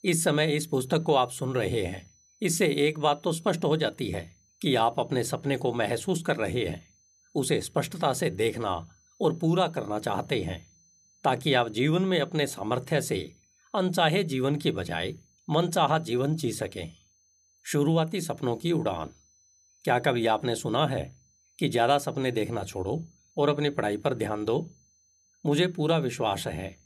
इस समय इस पुस्तक को आप सुन रहे हैं इससे एक बात तो स्पष्ट हो जाती है कि आप अपने सपने को महसूस कर रहे हैं उसे स्पष्टता से देखना और पूरा करना चाहते हैं ताकि आप जीवन में अपने सामर्थ्य से अनचाहे जीवन की बजाय मनचाहा जीवन जी सकें शुरुआती सपनों की उड़ान क्या कभी आपने सुना है कि ज्यादा सपने देखना छोड़ो और अपनी पढ़ाई पर ध्यान दो मुझे पूरा विश्वास है